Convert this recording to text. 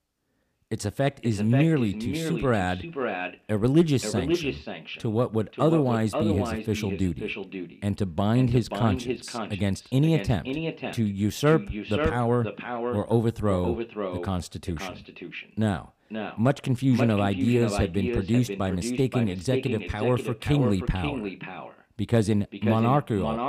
Its effect is merely to superadd a religious sanction to what would otherwise be his official duty and to bind his conscience against any attempt to usurp the power or overthrow the constitution. now much confusion of ideas have been produced by mistaking executive power for kingly power because in monarchical